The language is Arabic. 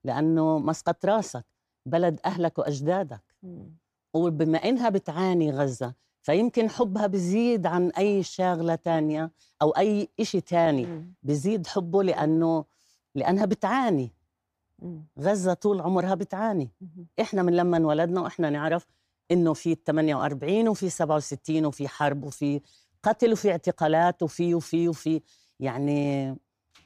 لأنه مسقط راسك بلد أهلك وأجدادك وبما إنها بتعاني غزة فيمكن حبها بزيد عن اي شغله تانية او اي شيء تاني بزيد حبه لانه لانها بتعاني غزه طول عمرها بتعاني احنا من لما انولدنا واحنا نعرف انه في 48 وفي 67 وفي حرب وفي قتل وفي اعتقالات وفي وفي, وفي, وفي يعني